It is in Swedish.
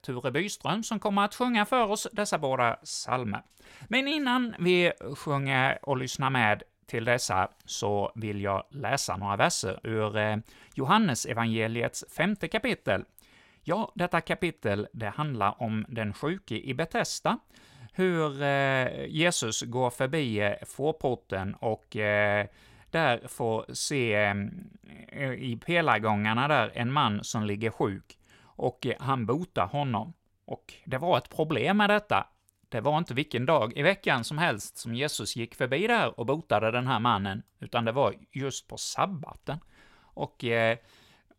Ture Byström som kommer att sjunga för oss dessa båda salmer. Men innan vi sjunger och lyssnar med till dessa, så vill jag läsa några verser ur Johannes evangeliets femte kapitel, Ja, detta kapitel, det handlar om den sjuke i Betesda. Hur eh, Jesus går förbi eh, Fårporten och eh, där får se, eh, i pelargångarna där, en man som ligger sjuk, och eh, han botar honom. Och det var ett problem med detta. Det var inte vilken dag i veckan som helst som Jesus gick förbi där och botade den här mannen, utan det var just på sabbaten. Och, eh,